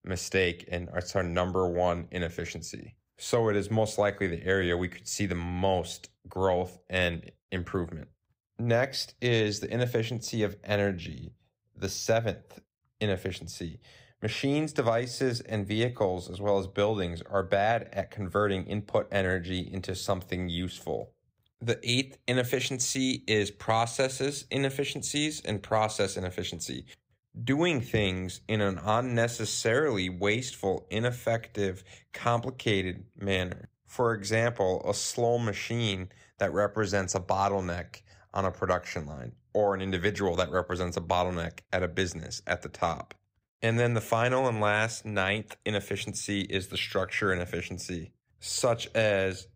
mistake and it's our number one inefficiency. So it is most likely the area we could see the most growth and improvement. Next is the inefficiency of energy, the seventh inefficiency. Machines, devices, and vehicles, as well as buildings, are bad at converting input energy into something useful. The eighth inefficiency is processes inefficiencies and process inefficiency. Doing things in an unnecessarily wasteful, ineffective, complicated manner. For example, a slow machine that represents a bottleneck on a production line or an individual that represents a bottleneck at a business at the top. And then the final and last ninth inefficiency is the structure inefficiency, such as